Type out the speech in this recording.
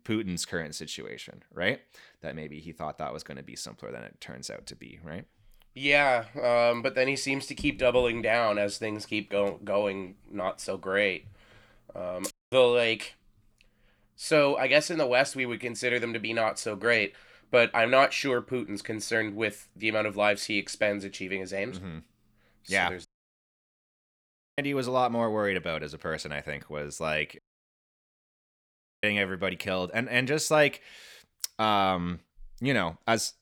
Putin's current situation, right? That maybe he thought that was gonna be simpler than it turns out to be, right? Yeah, um, but then he seems to keep doubling down as things keep go- going not so great. Um, although, like, so I guess in the West we would consider them to be not so great. But I'm not sure Putin's concerned with the amount of lives he expends achieving his aims. Mm-hmm. Yeah, so there's Kennedy was a lot more worried about as a person. I think was like, getting everybody killed, and and just like, um. You know, as